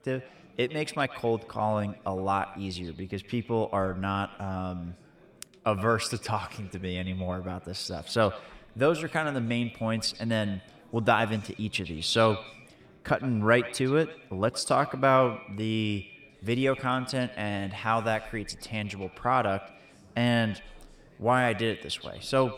it makes my cold calling a lot easier because people are not um, averse to talking to me anymore about this stuff. So, those are kind of the main points. And then we'll dive into each of these. So, cutting right to it, let's talk about the. Video content and how that creates a tangible product, and why I did it this way. So,